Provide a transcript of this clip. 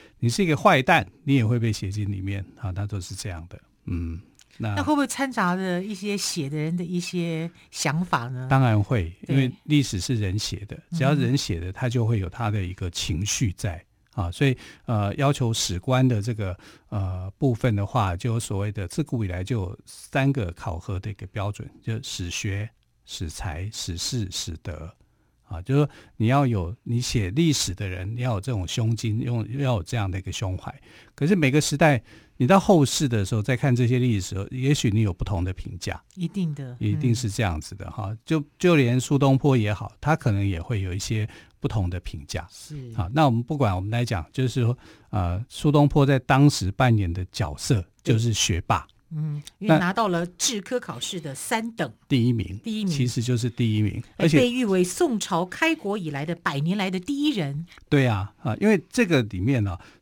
；你是一个坏蛋，你也会被写进里面啊。他都是这样的，嗯。那那会不会掺杂着一些写的人的一些想法呢？当然会，因为历史是人写的，只要人写的，他就会有他的一个情绪在。啊，所以呃，要求史官的这个呃部分的话，就所谓的自古以来就有三个考核的一个标准，就史学、史才、史事、史德，啊，就是你要有你写历史的人你要有这种胸襟，用要有这样的一个胸怀。可是每个时代。你到后世的时候再看这些历史的时候，也许你有不同的评价，一定的、嗯，一定是这样子的哈。就就连苏东坡也好，他可能也会有一些不同的评价。是那我们不管我们来讲，就是说，呃，苏东坡在当时扮演的角色就是学霸。嗯，因为拿到了制科考试的三等第一名，第一名其实就是第一名，而且被誉为宋朝开国以来的百年来的第一人。嗯、对啊，啊，因为这个里面呢、啊